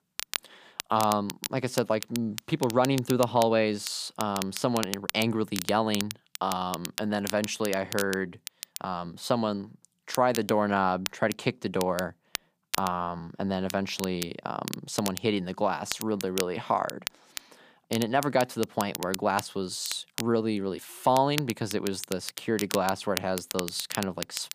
Um, like I said, like m- people running through the hallways, um, someone angrily yelling. Um, and then eventually I heard um, someone try the doorknob, try to kick the door. Um, and then eventually um, someone hitting the glass really, really hard. And it never got to the point where glass was really, really falling because it was the security glass where it has those kind of like